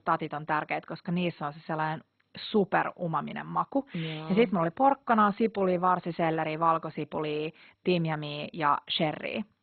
tatit on tärkeitä, koska niissä on se sellainen super umaminen maku. Yeah. Ja sitten mulla oli porkkanaa, sipuli, varsiselleri, valkosipuli, timjami ja sherryä.